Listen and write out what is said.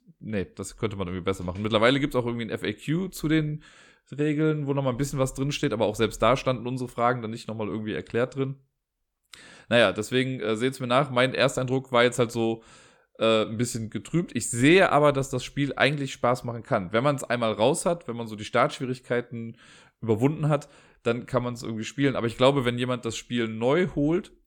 nee, das könnte man irgendwie besser machen. Mittlerweile gibt es auch irgendwie ein FAQ zu den Regeln, wo nochmal ein bisschen was drinsteht, aber auch selbst da standen unsere Fragen dann nicht nochmal irgendwie erklärt drin. Naja, deswegen äh, seht es mir nach. Mein erster Eindruck war jetzt halt so äh, ein bisschen getrübt. Ich sehe aber, dass das Spiel eigentlich Spaß machen kann. Wenn man es einmal raus hat, wenn man so die Startschwierigkeiten überwunden hat, dann kann man es irgendwie spielen. Aber ich glaube, wenn jemand das Spiel neu holt,